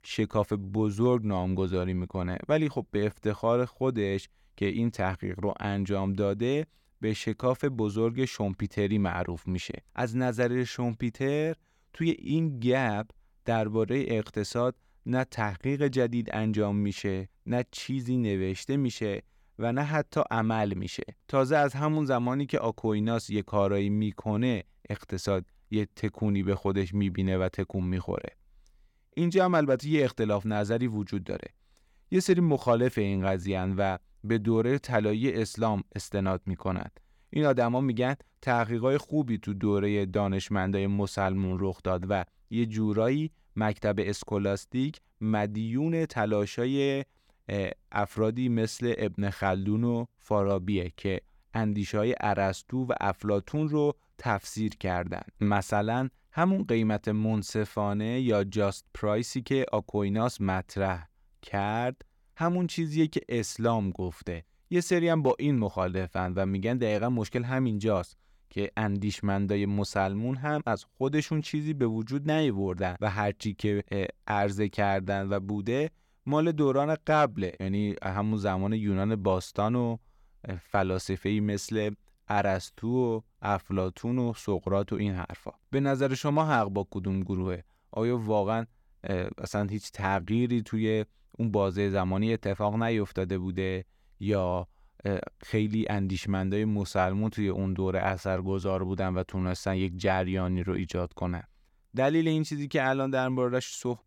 شکاف بزرگ نامگذاری میکنه ولی خب به افتخار خودش که این تحقیق رو انجام داده به شکاف بزرگ شومپیتری معروف میشه. از نظر شومپیتر توی این گپ درباره اقتصاد نه تحقیق جدید انجام میشه نه چیزی نوشته میشه و نه حتی عمل میشه تازه از همون زمانی که آکویناس یه کارایی میکنه اقتصاد یه تکونی به خودش میبینه و تکون میخوره اینجا هم البته یه اختلاف نظری وجود داره یه سری مخالف این قضیه و به دوره طلایی اسلام استناد میکنند این آدما میگن تحقیقات خوبی تو دوره دانشمندای مسلمون رخ داد و یه جورایی مکتب اسکولاستیک مدیون تلاشای افرادی مثل ابن خلدون و فارابیه که اندیشای ارستو و افلاتون رو تفسیر کردن مثلا همون قیمت منصفانه یا جاست پرایسی که آکویناس مطرح کرد همون چیزیه که اسلام گفته یه سری هم با این مخالفند و میگن دقیقا مشکل همینجاست که اندیشمندای مسلمون هم از خودشون چیزی به وجود نیوردن و هرچی که عرضه کردن و بوده مال دوران قبله یعنی همون زمان یونان باستان و فلاسفه ای مثل ارسطو و افلاطون و سقراط و این حرفا به نظر شما حق با کدوم گروهه آیا واقعا اصلا هیچ تغییری توی اون بازه زمانی اتفاق نیفتاده بوده یا خیلی اندیشمندای مسلمون توی اون دوره اثر گذار بودن و تونستن یک جریانی رو ایجاد کنن دلیل این چیزی که الان در